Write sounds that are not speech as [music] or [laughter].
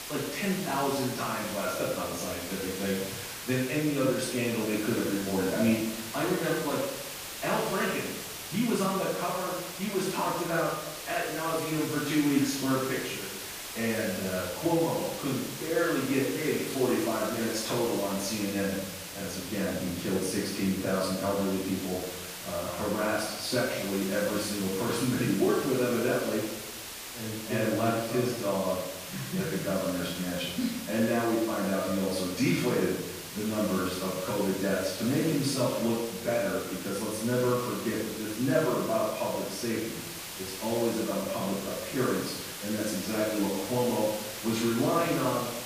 like 10000 times less that's not a scientific thing than any other scandal they could have reported i mean i remember like al franken he was on the cover he was talked about at nauseum for two weeks for a picture and uh, cuomo couldn't barely get maybe 45 minutes total on cnn as again he killed 16000 elderly people uh, harassed sexually every single person that he worked with evidently and, and left dog. his dog [laughs] at the governor's mansion. And now we find out he also deflated the numbers of COVID deaths to make himself look better. Because let's never forget that it's never about public safety, it's always about public appearance. And that's exactly what Cuomo was relying on